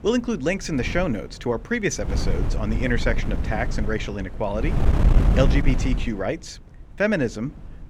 We'll include links in the show notes to our previous episodes on the intersection of tax and racial inequality, LGBTQ rights, feminism,